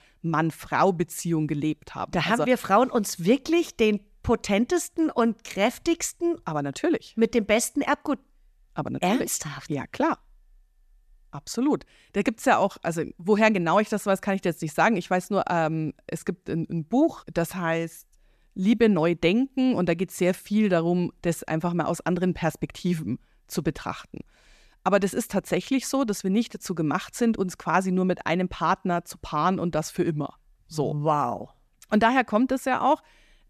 Mann-Frau-Beziehung gelebt haben. Da also, haben wir Frauen uns wirklich den potentesten und kräftigsten. Aber natürlich. Mit dem besten Erbgut. Aber natürlich. Ernsthaft? Ja, klar. Absolut. Da gibt es ja auch, also woher genau ich das weiß, kann ich dir jetzt nicht sagen. Ich weiß nur, ähm, es gibt ein, ein Buch, das heißt, Liebe neu denken und da geht es sehr viel darum, das einfach mal aus anderen Perspektiven zu betrachten. Aber das ist tatsächlich so, dass wir nicht dazu gemacht sind, uns quasi nur mit einem Partner zu paaren und das für immer. So. Wow. Und daher kommt es ja auch,